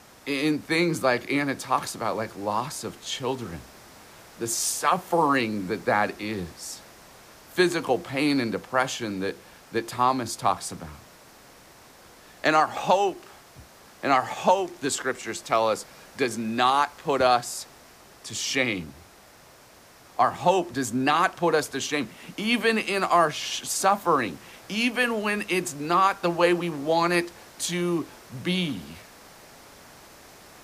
in things like Anna talks about, like loss of children, the suffering that that is, physical pain and depression that, that Thomas talks about. And our hope, and our hope, the scriptures tell us, does not put us to shame. Our hope does not put us to shame, even in our suffering, even when it's not the way we want it to be.